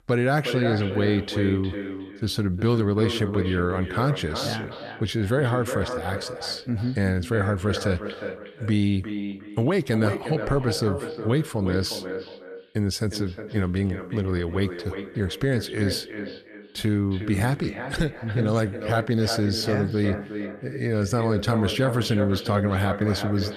but it actually is a way to to sort of build a relationship with your unconscious yeah. which is very hard for us to access mm-hmm. and it's very hard for us to be awake and the whole purpose of wakefulness. In the sense of you know being literally awake to your experience is to be happy, mm-hmm. you know. Like happiness is sort yeah. of the you know it's not only Thomas Jefferson who was talking about happiness; it was